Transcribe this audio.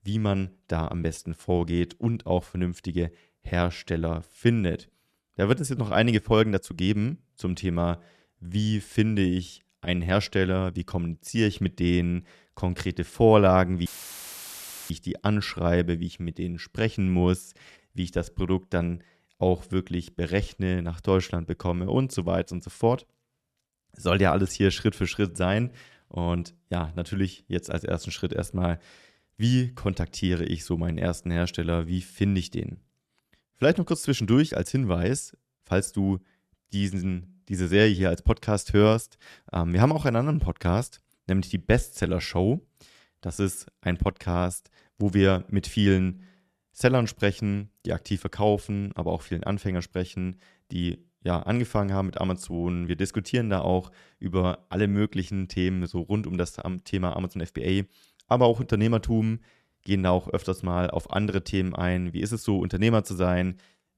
wie man da am besten vorgeht und auch vernünftige Hersteller findet. Da wird es jetzt noch einige Folgen dazu geben, zum Thema, wie finde ich einen Hersteller, wie kommuniziere ich mit denen, konkrete Vorlagen, wie ich die anschreibe, wie ich mit denen sprechen muss, wie ich das Produkt dann auch wirklich berechne, nach Deutschland bekomme und so weiter und so fort. Das soll ja alles hier Schritt für Schritt sein und ja, natürlich jetzt als ersten Schritt erstmal, wie kontaktiere ich so meinen ersten Hersteller, wie finde ich den? Vielleicht noch kurz zwischendurch als Hinweis, falls du diesen diese Serie hier als Podcast hörst, wir haben auch einen anderen Podcast, nämlich die Bestseller Show. Das ist ein Podcast, wo wir mit vielen SELLern sprechen, die aktiv verkaufen, aber auch vielen Anfängern sprechen, die ja angefangen haben mit Amazon. Wir diskutieren da auch über alle möglichen Themen so rund um das Thema Amazon FBA, aber auch Unternehmertum gehen da auch öfters mal auf andere Themen ein. Wie ist es so, Unternehmer zu sein?